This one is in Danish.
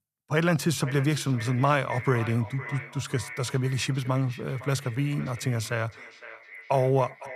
på et eller andet tidspunkt så bliver virksomheden sådan meget operating. Du, du, du skal, der skal virkelig shippes mange flasker vin og ting og sager. Og